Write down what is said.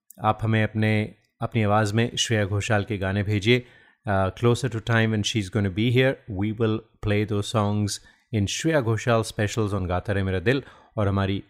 आप हमें अपने अपनी आवाज़ में श्रेया घोषाल के गाने भेजिए closer to time she is को B hear we will play दो songs in Shreya Ghoshal special on गाता रे मेरा दिल और हमारी